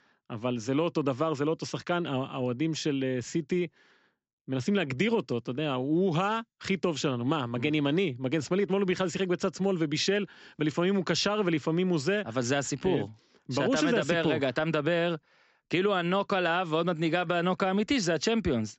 אבל זה לא אותו דבר, זה לא אותו שחקן, הא, האוהדים של אה, סיטי מנסים להגדיר אותו, אתה יודע, הוא הכי טוב שלנו. מה, מגן mm-hmm. ימני, מגן שמאלי, אתמול הוא בכלל שיחק בצד שמאל ובישל, ולפעמים הוא ק ברור שזה מדבר, הסיפור. רגע, אתה מדבר כאילו הנוק עליו ועוד מעט ניגע בנוק האמיתי שזה הצ'מפיונס,